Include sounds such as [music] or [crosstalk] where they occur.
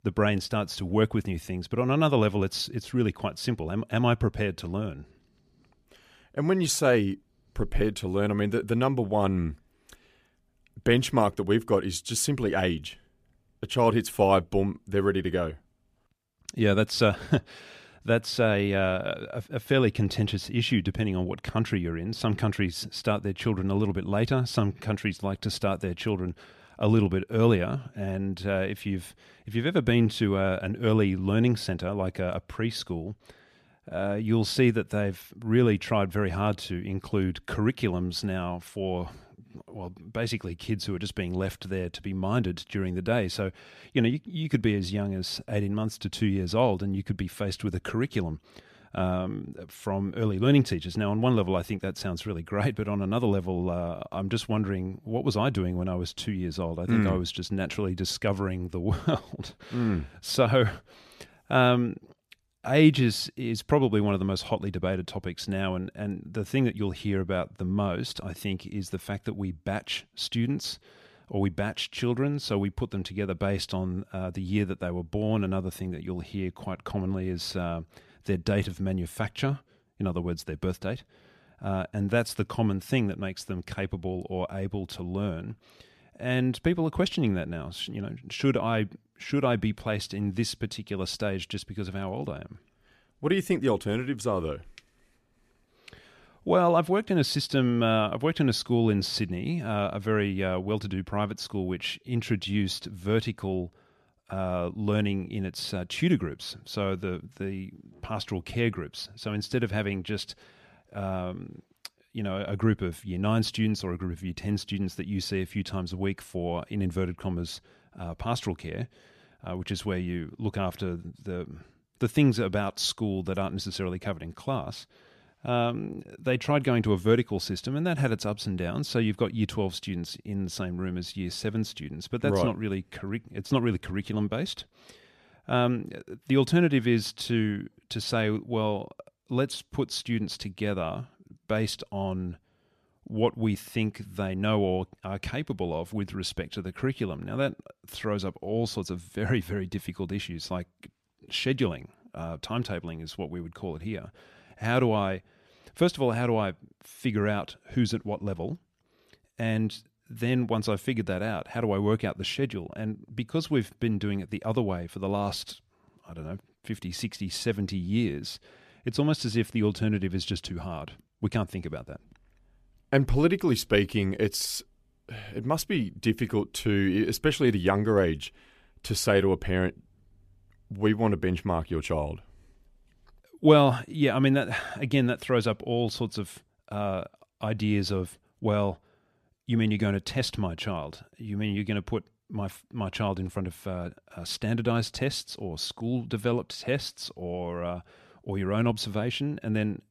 the brain starts to work with new things. But on another level, it's, it's really quite simple. Am, am I prepared to learn? And when you say prepared to learn, I mean, the, the number one benchmark that we've got is just simply age. A child hits five, boom, they're ready to go. Yeah, that's uh, [laughs] that's a uh, a fairly contentious issue, depending on what country you're in. Some countries start their children a little bit later. Some countries like to start their children a little bit earlier. And uh, if you've if you've ever been to a, an early learning centre, like a, a preschool, uh, you'll see that they've really tried very hard to include curriculums now for well basically kids who are just being left there to be minded during the day so you know you, you could be as young as 18 months to two years old and you could be faced with a curriculum um, from early learning teachers now on one level i think that sounds really great but on another level uh, i'm just wondering what was i doing when i was two years old i think mm. i was just naturally discovering the world mm. so um Age is, is probably one of the most hotly debated topics now and, and the thing that you'll hear about the most I think is the fact that we batch students or we batch children so we put them together based on uh, the year that they were born another thing that you'll hear quite commonly is uh, their date of manufacture in other words their birth date uh, and that's the common thing that makes them capable or able to learn and people are questioning that now you know should I should I be placed in this particular stage just because of how old I am? What do you think the alternatives are, though? Well, I've worked in a system. Uh, I've worked in a school in Sydney, uh, a very uh, well-to-do private school, which introduced vertical uh, learning in its uh, tutor groups. So the the pastoral care groups. So instead of having just um, you know a group of year nine students or a group of year ten students that you see a few times a week for in inverted commas uh, pastoral care, uh, which is where you look after the, the things about school that aren't necessarily covered in class. Um, they tried going to a vertical system, and that had its ups and downs. so you've got year 12 students in the same room as year seven students, but that's right. not really curric- it's not really curriculum based. Um, the alternative is to to say, well, let's put students together. Based on what we think they know or are capable of with respect to the curriculum. Now, that throws up all sorts of very, very difficult issues like scheduling, uh, timetabling is what we would call it here. How do I, first of all, how do I figure out who's at what level? And then once I've figured that out, how do I work out the schedule? And because we've been doing it the other way for the last, I don't know, 50, 60, 70 years, it's almost as if the alternative is just too hard. We can't think about that. And politically speaking, it's it must be difficult to, especially at a younger age, to say to a parent, "We want to benchmark your child." Well, yeah, I mean that again. That throws up all sorts of uh, ideas of well, you mean you're going to test my child? You mean you're going to put my my child in front of uh, uh, standardized tests or school developed tests or uh, or your own observation and then